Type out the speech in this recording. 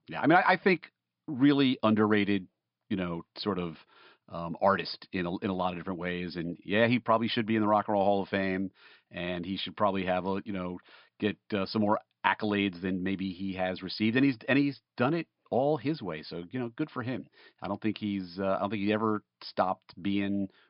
yeah i mean i, I think really underrated you know sort of um artist in a, in a lot of different ways and yeah he probably should be in the rock and roll hall of fame and he should probably have a you know get uh, some more accolades than maybe he has received and he's and he's done it all his way. So, you know, good for him. I don't think he's, uh, I don't think he ever stopped being